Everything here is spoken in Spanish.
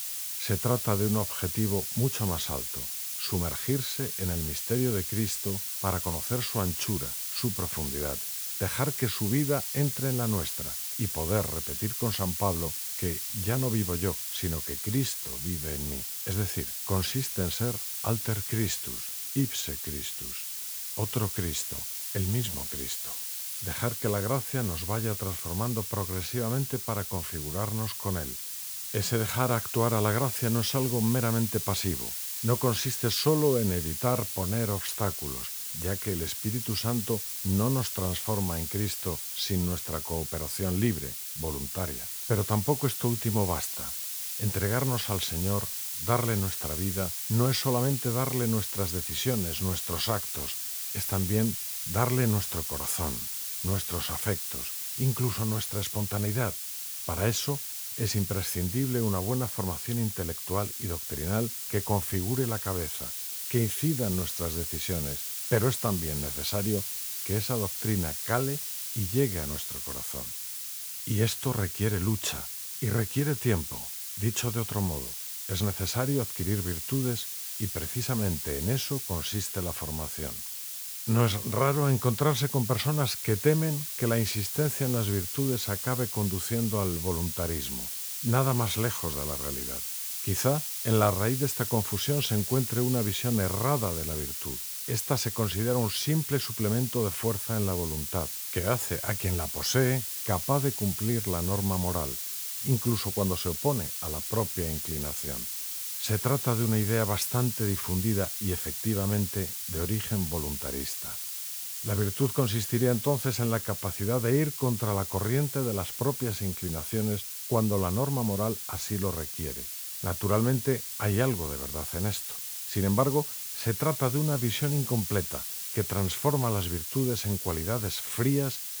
Se trata de un objetivo mucho más alto: sumergirse en el misterio de Cristo para conocer su anchura, su profundidad, dejar que su vida entre en la nuestra y poder repetir con San Pablo que ya no vivo yo, sino que Cristo vive en mí. Es decir, consiste en ser alter Christus, ipse Christus, otro Cristo, el mismo Cristo. Dejar que la gracia nos vaya transformando progresivamente para configurarnos con Él. Ese dejar actuar a la gracia no es algo meramente pasivo, no consiste solo en evitar poner obstáculos, ya que el Espíritu Santo no nos transforma en Cristo sin nuestra cooperación libre, voluntaria. Pero tampoco esto último basta. Entregarnos al Señor, darle nuestra vida, no es solamente darle nuestras decisiones, nuestros actos, es también darle nuestro corazón nuestros afectos, incluso nuestra espontaneidad. Para eso es imprescindible una buena formación intelectual y doctrinal que configure la cabeza, que incida en nuestras decisiones, pero es también necesario que esa doctrina cale y llegue a nuestro corazón. Y esto requiere lucha y requiere tiempo. Dicho de otro modo, es necesario adquirir virtudes y precisamente en eso consiste la formación. No es raro encontrarse con personas que temen que la insistencia en las virtudes acabe conduciendo al voluntarismo, nada más lejos de la realidad. Quizá en la raíz de esta confusión se encuentre una visión errada de la virtud. Esta se considera un simple suplemento de fuerza en la voluntad, que hace a quien la posee capaz de cumplir la norma moral, incluso cuando se opone a la propia inclinación. Se trata de una idea bastante difundida y efectivamente de origen voluntarista. La virtud consistiría entonces en la capacidad de ir contra la corriente de las propias inclinaciones cuando la norma moral así lo requiere. Naturalmente hay algo de verdad en esto. Sin embargo, se trata de una visión incompleta que transforma las virtudes en cualidades frías